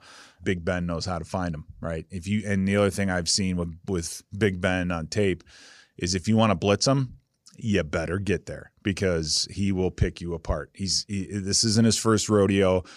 Big Ben knows how to find them, right? If you, and the other thing I've seen with, with Big Ben on tape is if you want to blitz them, you better get there because he will pick you apart. He's he, this isn't his first rodeo,